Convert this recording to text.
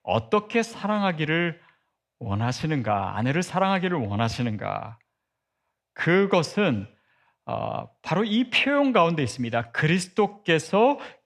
어떻게 사랑하기를 원하시는가, 아내를 사랑하기를 원하시는가, 그것은 어, 바로 이 표현 가운데 있습니다. 그리스도께서